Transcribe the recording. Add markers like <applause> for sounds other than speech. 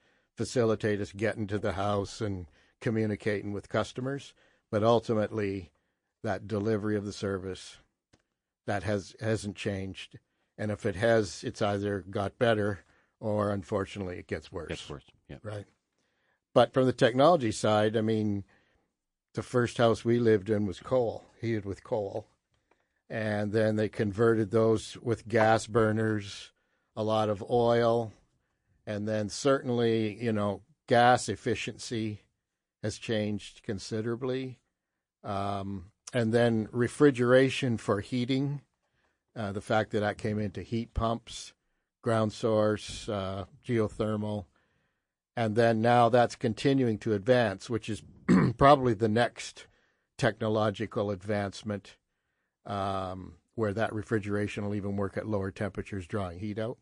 facilitate us getting to the house and communicating with customers but ultimately that delivery of the service that has hasn't changed and if it has it's either got better or unfortunately, it gets worse. Gets worse, yeah, right. But from the technology side, I mean, the first house we lived in was coal, heated with coal, and then they converted those with gas burners, a lot of oil, and then certainly, you know, gas efficiency has changed considerably. Um, and then refrigeration for heating, uh, the fact that I came into heat pumps. Ground source, uh, geothermal, and then now that's continuing to advance, which is <clears throat> probably the next technological advancement um, where that refrigeration will even work at lower temperatures, drawing heat out.